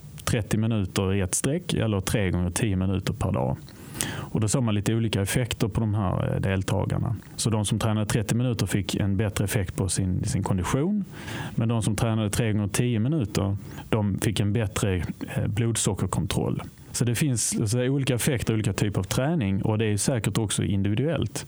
30 minuter i ett streck eller 3 gånger 10 minuter per dag. Och Då såg man lite olika effekter på de här deltagarna. Så de som tränade 30 minuter fick en bättre effekt på sin kondition. Sin men de som tränade 3 gånger 10 minuter, de fick en bättre blodsockerkontroll. Så det finns alltså, olika effekter, olika typer av träning och det är säkert också individuellt.